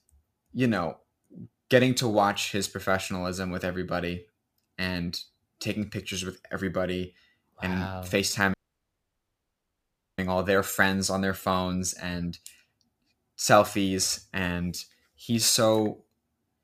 you know getting to watch his professionalism with everybody and taking pictures with everybody wow. and facetiming all their friends on their phones and selfies and he's so